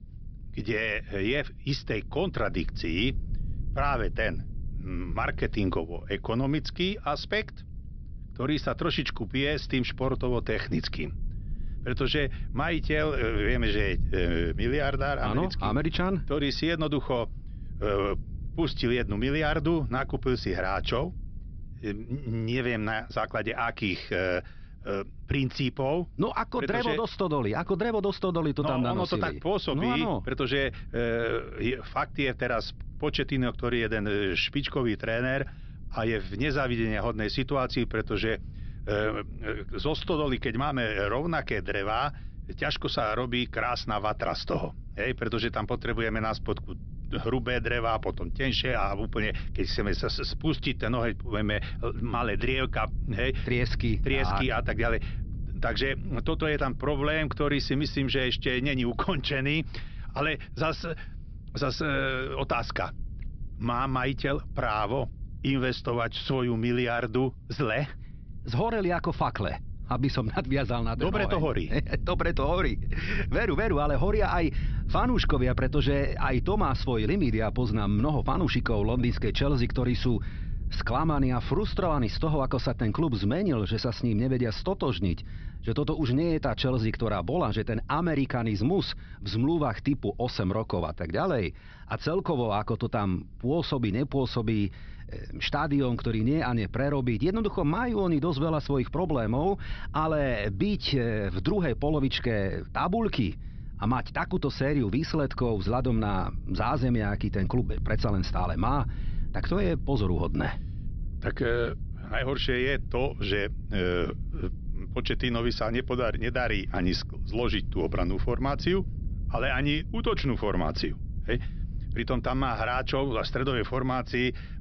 kde je v istej kontradikcii. Práve ten marketingovo-ekonomický aspekt, ktorý sa trošičku pije s tým športovo-technickým. Pretože majiteľ, vieme, že je miliardár ano, americký, Američan? ktorý si jednoducho pustil jednu miliardu, nakúpil si hráčov, neviem na základe akých princípov. No ako pretože... drevo do ako drevo do stodoli to tam No nanosili. Ono to tak pôsobí, no, pretože e, fakt je teraz početino, ktorý je jeden špičkový tréner a je v nezávidenia hodnej situácii, pretože z e, e, zo stodoli, keď máme rovnaké dreva, ťažko sa robí krásna vatra z toho. Hej? pretože tam potrebujeme na spodku hrubé dreva, potom tenšie a úplne, keď chceme sa spustiť ten nohe, povieme malé drievka, hej, triesky, triesky a... a tak ďalej. Takže toto je tam problém, ktorý si myslím, že ešte není ukončený, ale zase Zas e, otázka. Má majiteľ právo investovať svoju miliardu zle? Zhoreli ako fakle, aby som nadviazal na to. Dobre môže. to horí. Dobre to horí. Veru, veru. Ale horia aj fanúškovia, pretože aj to má svoj limit. Ja poznám mnoho fanúšikov Londýnskej čelzy, ktorí sú sklamaný a frustrovaný z toho, ako sa ten klub zmenil, že sa s ním nevedia stotožniť, že toto už nie je tá Chelsea, ktorá bola, že ten amerikanizmus v zmluvách typu 8 rokov a tak ďalej a celkovo, ako to tam pôsobí, nepôsobí, štádion, ktorý nie a nie prerobiť. Jednoducho majú oni dosť veľa svojich problémov, ale byť v druhej polovičke tabulky a mať takúto sériu výsledkov vzhľadom na zázemia, aký ten klub predsa len stále má... Tak to je pozoruhodné. Tak e, najhoršie je to, že e, Početínovi sa nepodar, nedarí ani skl, zložiť tú obranú formáciu, ale ani útočnú formáciu. Hej. Pritom tam má hráčov a stredovej formácii,